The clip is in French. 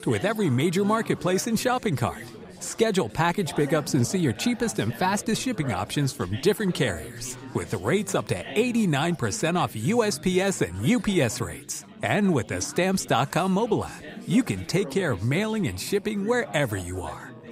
with every major marketplace and shopping cart. Schedule package pickups and see your cheapest and fastest shipping options from different carriers with rates up to 89% off USPS and UPS rates. And with the stamps.com mobile app, you can take care of mailing and shipping wherever you are.